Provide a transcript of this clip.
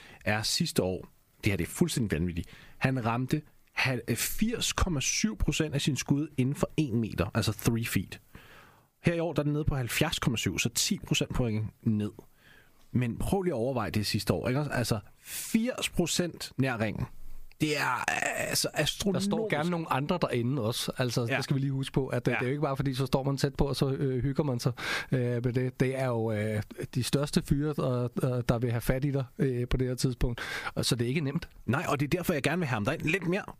er sidste år. Det her det er fuldstændig vanvittigt. Han ramte 80,7% af sin skud inden for 1 meter, altså 3 feet. Her i år der er den nede på 70,7%, så 10% på ringen ned. Men prøv lige at overveje det sidste år. Ikke? Altså 80% nær ringen. Det er, altså, der står gerne nogle andre derinde også. Altså, ja. Det skal vi lige huske på. at ja. Det er jo ikke bare, fordi så står man tæt på, og så øh, hygger man sig. Æh, men det, det er jo øh, de største fyre, der, der vil have fat i dig øh, på det her tidspunkt. Så det er ikke nemt. Nej, og det er derfor, jeg gerne vil have ham derind lidt mere.